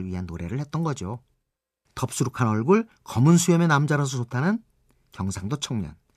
위한 노래를 했던 거죠. 덥수룩한 얼굴, 검은 수염의 남자라서 좋다는 경상도 청년,